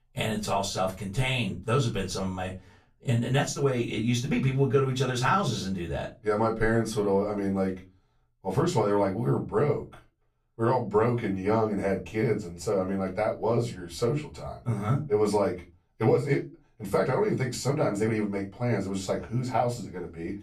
and it's all self contained. Those have been some of my, and, and that's the way it used to be. People would go to each other's houses and do that. Yeah, my parents would, always, I mean, like, well, first of all, they were like, we were broke. We are all broke and young and had kids, and so I mean, like that was your social time. Uh-huh. It was like it wasn't. In fact, I don't even think sometimes they would even make plans. It was just like whose house is it going to be,